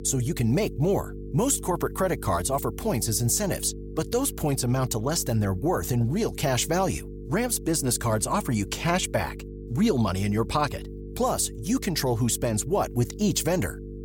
so you can make more most corporate credit cards offer points as incentives but those points amount to less than their worth in real cash value ramp's business cards offer you cash back real money in your pocket plus you control who spends what with each vendor